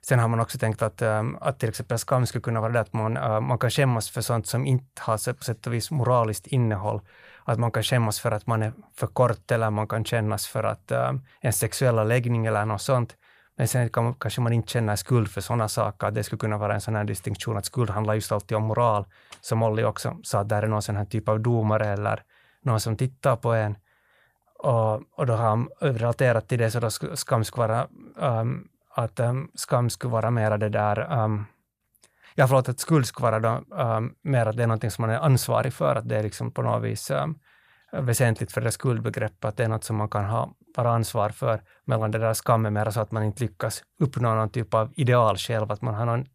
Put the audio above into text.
Sen har man också tänkt att, ähm, att till exempel skam skulle kunna vara det att man, äh, man kan skämmas för sånt som inte har på sätt och vis moraliskt innehåll. Att man kan skämmas för att man är för kort eller man kan kännas för att äh, en sexuella läggning eller något sånt. Men sen kan man, kanske man inte känner skuld för sådana saker, det skulle kunna vara en distinktion att skuld handlar just alltid om moral. Som Olli också sa, att det är någon sån här typ av domare eller någon som tittar på en. Och, och då har han relaterat till det, så skam ska vara ähm, att äm, skam skulle vara mera det där... Äm, jag förlåt, att skuld skulle vara då, äm, mer att det är något som man är ansvarig för, att det är liksom på något vis äm, väsentligt för det skuldbegreppet, att det är något som man kan ha vara ansvar för. Mellan det där skammen, mera så att man inte lyckas uppnå någon typ av ideal själv, att man har någon